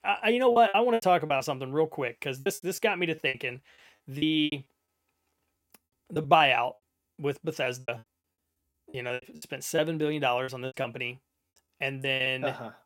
I, you know what? I want to talk about something real quick because this this got me to thinking. The the buyout with Bethesda, you know, they spent seven billion dollars on this company, and then. Uh-huh.